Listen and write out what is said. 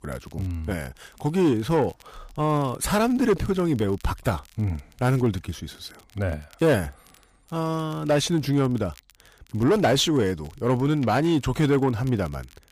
그래가지고. 음. 네. 거기서, 어, 사람들의 표정이 매우 밝다라는걸 음. 느낄 수 있었어요. 네. 예. 아, 어 날씨는 중요합니다. 물론 날씨 외에도 여러분은 많이 좋게 되곤 합니다만,